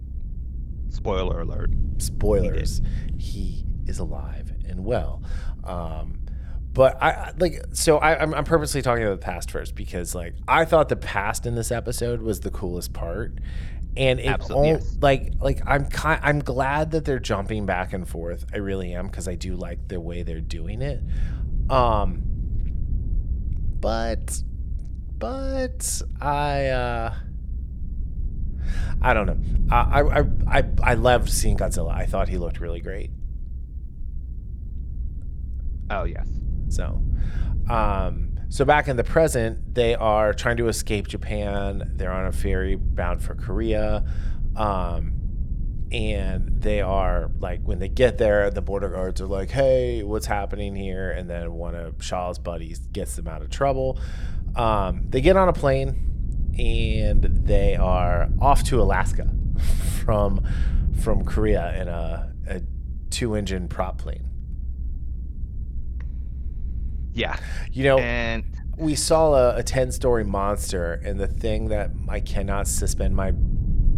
Spoiler alert. Spoilers. He is alive and well um but i like so I, i'm i purposely talking about the past first because like i thought the past in this episode was the coolest part and it's yes. like like i'm kind, i'm glad that they're jumping back and forth i really am because i do like the way they're doing it um but but i uh i don't know i i i, I love seeing godzilla i thought he looked really great oh yes yeah. so um so back in the present they are trying to escape japan they're on a ferry bound for korea um and they are like when they get there the border guards are like hey what's happening here and then one of shaw's buddies gets them out of trouble um, they get on a plane and they are off to alaska from from korea in a, a two engine prop plane yeah you know and we saw a, a 10 story monster and the thing that i cannot suspend my